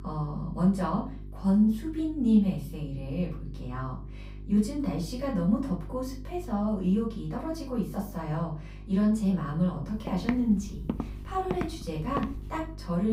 어, 먼저 권수빈님의 에세이를 볼게요. 요즘 날씨가 너무 덥고 습해서 의욕이 떨어지고 있었어요. 이런 제 마음을 어떻게 아셨는지. 8월의 주제가 딱 저를